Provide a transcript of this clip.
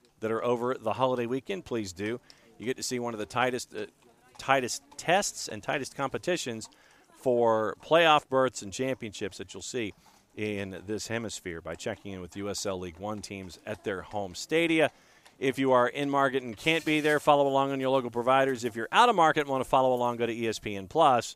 that are over the holiday weekend, please do. You get to see one of the tightest, uh, tightest tests and tightest competitions for playoff berths and championships that you'll see in this hemisphere by checking in with USL League One teams at their home stadia if you are in market and can't be there follow along on your local providers if you're out of market and want to follow along go to espn plus